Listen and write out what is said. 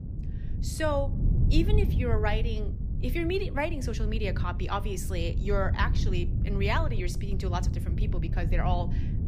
So. Even if you're writing, if you're media, writing social media copy, obviously you're actually, in reality, you're speaking to lots of different people because they're all,